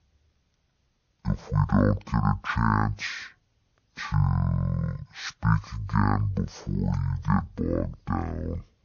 if we don't get a chance to speak again before you get bogged down